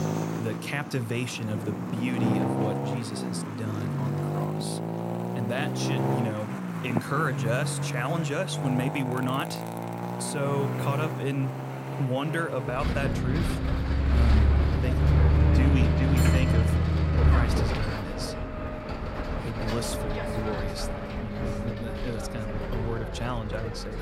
The captivation of the beauty of what Jesus has done on the cross, mm-hmm. and that should you know encourage us, challenge us when maybe we're not so caught up in wonder about that truth. Um, Thinking, do we do we think of what Christ has done as a blissful, glorious thought? You know, mm-hmm. the, the, that's kind of a, a word of challenge I would say